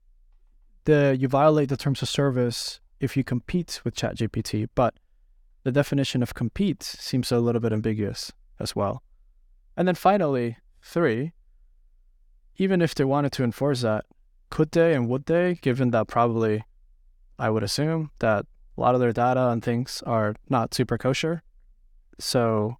the, you violate the terms of service if you compete with ChatGPT. But the definition of compete seems a little bit ambiguous as well. And then finally, three, even if they wanted to enforce that, could they and would they, given that probably I would assume that a lot of their data and things are not super kosher? So